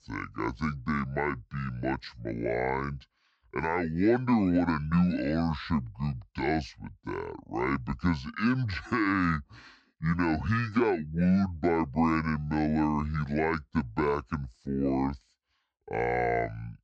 think. I think they might be much maligned. And I wonder what a new ownership group does with that, right? Because MJ, you know, he got wooed by Brandon Miller. He liked the back and forth. Um,